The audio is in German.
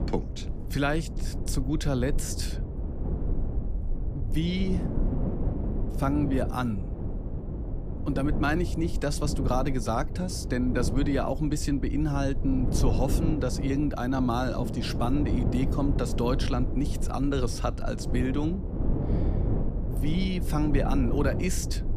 Punkt. Vielleicht zu guter Letzt, wie fangen wir an? Und damit meine ich nicht das, was du gerade gesagt hast, denn das würde ja auch ein bisschen beinhalten, zu hoffen, dass irgendeiner mal auf die spannende Idee kommt, dass Deutschland nichts anderes hat als Bildung. Wie fangen wir an oder ist